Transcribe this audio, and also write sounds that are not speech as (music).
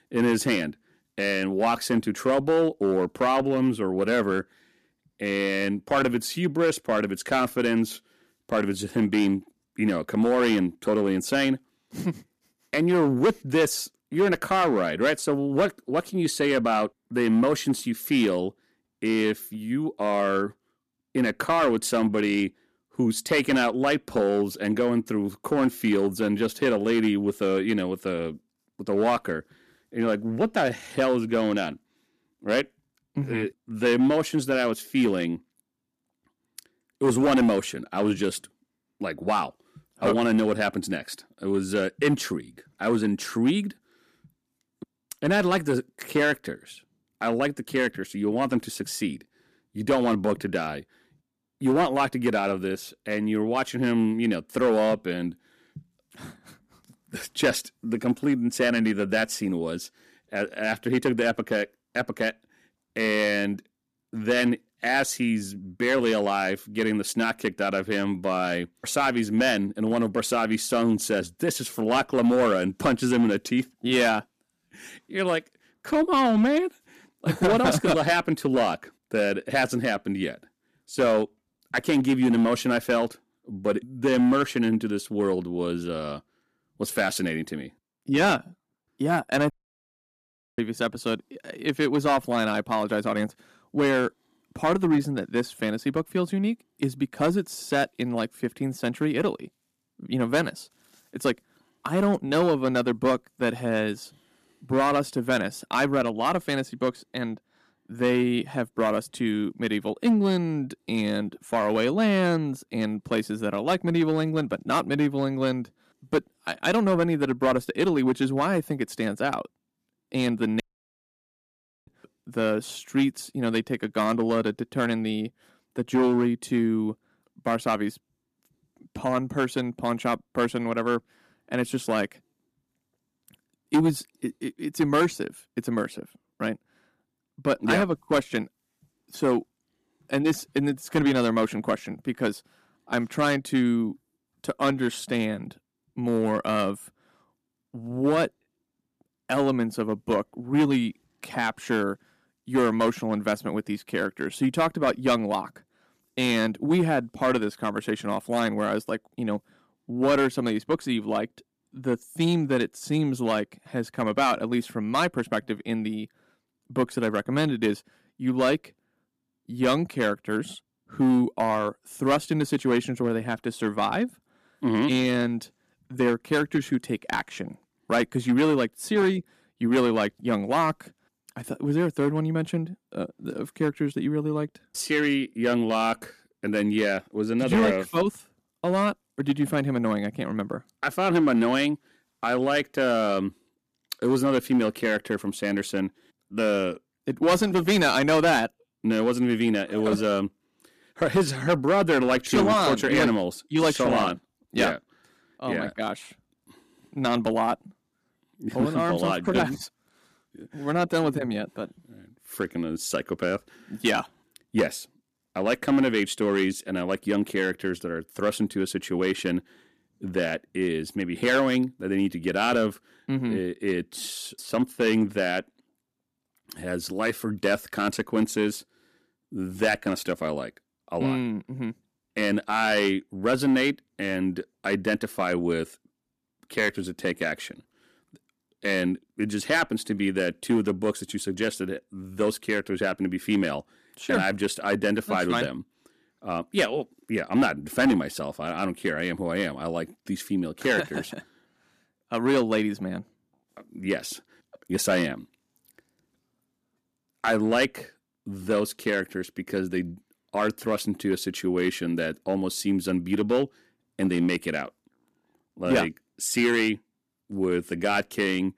in his hand, and walks into trouble or problems or whatever. And part of it's hubris, part of it's confidence, part of it's him being you know Camori and totally insane. (laughs) and you're with this; you're in a car ride, right? So, what what can you say about the emotions you feel if you are? In a car with somebody who's taking out light poles and going through cornfields and just hit a lady with a you know with a, with a walker, and you're like, what the hell is going on, right? Mm-hmm. Uh, the emotions that I was feeling, it was one emotion. I was just like, wow, I want to know what happens next. It was uh, intrigue. I was intrigued, and I like the characters. I like the characters. so You want them to succeed. You don't want book to die. You want Locke to get out of this, and you're watching him, you know, throw up and (laughs) just the complete insanity that that scene was after he took the epicet. Epic- and then, as he's barely alive, getting the snot kicked out of him by Bersavi's men, and one of Bersavi's sons says, This is for Locke Lamora and punches him in the teeth. Yeah. You're like, Come on, man. Like, what else (laughs) could have happened to Locke that hasn't happened yet? So, I can't give you an emotion I felt, but the immersion into this world was uh, was fascinating to me. Yeah. Yeah, and I previous episode. If it was offline, I apologize audience, where part of the reason that this fantasy book feels unique is because it's set in like 15th century Italy, you know, Venice. It's like I don't know of another book that has brought us to Venice. I've read a lot of fantasy books and they have brought us to medieval england and faraway lands and places that are like medieval england but not medieval england but I, I don't know of any that have brought us to italy which is why i think it stands out and the naming the streets you know they take a gondola to, to turn in the, the jewelry to barsavi's pawn person pawn shop person whatever and it's just like it was it, it, it's immersive it's immersive right but yeah. I have a question. So and this and it's going to be another emotion question because I'm trying to to understand more of what elements of a book really capture your emotional investment with these characters. So you talked about Young Locke and we had part of this conversation offline where I was like, you know, what are some of these books that you've liked the theme that it seems like has come about at least from my perspective in the books that I've recommended is you like young characters who are thrust into situations where they have to survive mm-hmm. and they're characters who take action, right because you really liked Siri, you really liked young Locke. I thought was there a third one you mentioned uh, of characters that you really liked? Siri, young Locke and then yeah, it was another both like a lot or did you find him annoying? I can't remember. I found him annoying. I liked um, it was another female character from Sanderson. The It wasn't Vivina, I know that. No, it wasn't Vivina. It was um her his her brother liked Shallan, to torture you animals. Like, you, you like Shalon. Yeah. yeah. Oh yeah. my gosh. Non (laughs) arms We're not done with him yet, but freaking a psychopath. Yeah. Yes. I like coming of age stories and I like young characters that are thrust into a situation that is maybe harrowing, that they need to get out of. Mm-hmm. It's something that has life or death consequences that kind of stuff i like a lot mm-hmm. and i resonate and identify with characters that take action and it just happens to be that two of the books that you suggested those characters happen to be female sure. and i've just identified That's with fine. them uh, yeah well yeah i'm not defending myself I, I don't care i am who i am i like these female characters (laughs) a real ladies man yes yes i am I like those characters because they are thrust into a situation that almost seems unbeatable and they make it out. Like yeah. Siri with the God King,